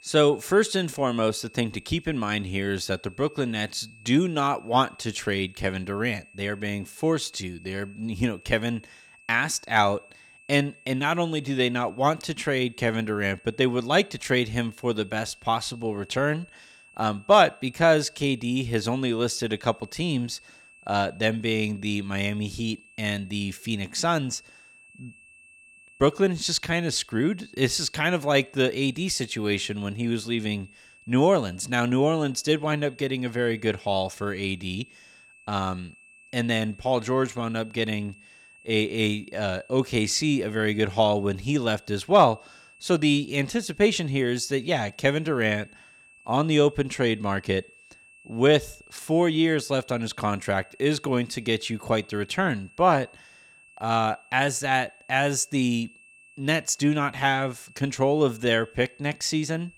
so first and foremost the thing to keep in mind here is that the brooklyn nets do not want to trade kevin durant they are being forced to they are you know kevin asked out and and not only do they not want to trade kevin durant but they would like to trade him for the best possible return um, but because kd has only listed a couple teams uh, them being the miami heat and the phoenix suns Brooklyn is just kind of screwed. This is kind of like the AD situation when he was leaving New Orleans. Now New Orleans did wind up getting a very good haul for AD, um, and then Paul George wound up getting a, a uh, OKC a very good haul when he left as well. So the anticipation here is that yeah, Kevin Durant on the open trade market with four years left on his contract is going to get you quite the return, but. Uh, as that, as the Nets do not have control of their pick next season,